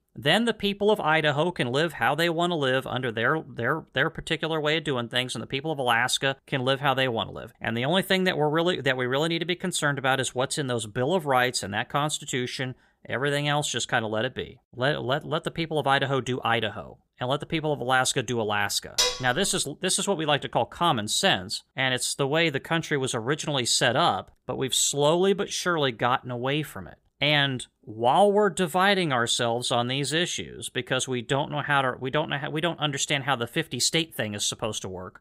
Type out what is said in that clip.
Then the people of Idaho can live how they want to live under their their their particular way of doing things and the people of Alaska can live how they want to live. And the only thing that we're really that we really need to be concerned about is what's in those bill of rights and that constitution. Everything else, just kind of let it be. Let, let, let the people of Idaho do Idaho. And let the people of Alaska do Alaska. Now, this is, this is what we like to call common sense, and it's the way the country was originally set up, but we've slowly but surely gotten away from it. And while we're dividing ourselves on these issues, because we don't know how to, we don't know how, we don't understand how the 50 state thing is supposed to work,